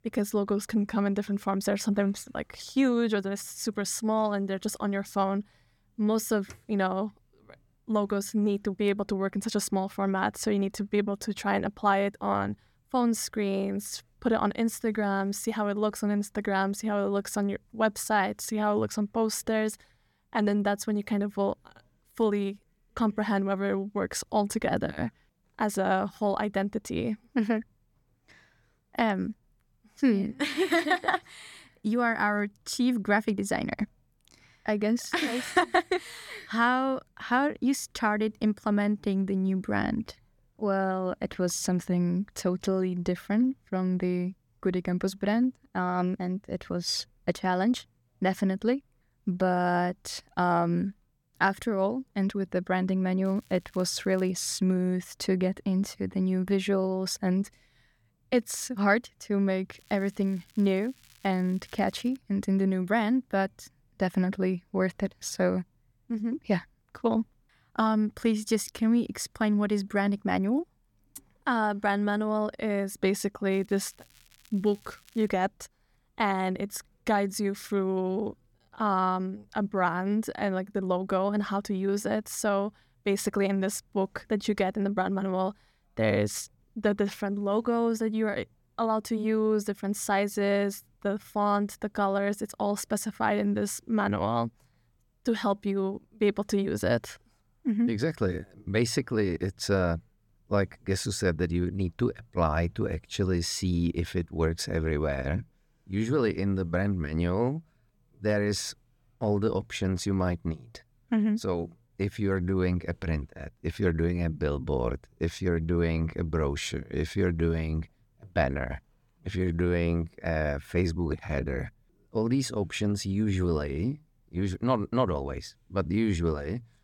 because logos can come in different forms they're sometimes like huge or they're super small and they're just on your phone most of you know logos need to be able to work in such a small format so you need to be able to try and apply it on phone screens Put it on Instagram, see how it looks on Instagram, see how it looks on your website, see how it looks on posters. And then that's when you kind of will fully comprehend whether it works all together as a whole identity. Mm-hmm. Um, hmm. you are our chief graphic designer. I guess how how you started implementing the new brand? Well, it was something totally different from the Goody Campus brand, um, and it was a challenge, definitely. but um, after all, and with the branding menu, it was really smooth to get into the new visuals, and it's hard to make everything new and catchy and in the new brand, but definitely worth it. so mm-hmm. yeah, cool. Um, please just, can we explain what is Branding Manual? Uh, brand Manual is basically this book you get and it guides you through um, a brand and like the logo and how to use it. So basically in this book that you get in the Brand Manual, mm-hmm. there's the different logos that you are allowed to use, different sizes, the font, the colors. It's all specified in this manual mm-hmm. to help you be able to use it. Mm-hmm. Exactly. Basically, it's uh, like Gesu said that you need to apply to actually see if it works everywhere. Usually, in the brand manual, there is all the options you might need. Mm-hmm. So, if you're doing a print ad, if you're doing a billboard, if you're doing a brochure, if you're doing a banner, if you're doing a Facebook header, all these options usually, us- not not always, but usually